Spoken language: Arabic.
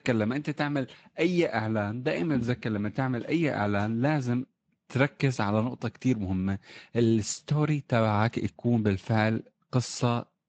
لما انت تعمل اي اعلان دائما تذكر لما تعمل اي اعلان لازم تركز على نقطة كتير مهمة الستوري تبعك يكون بالفعل قصة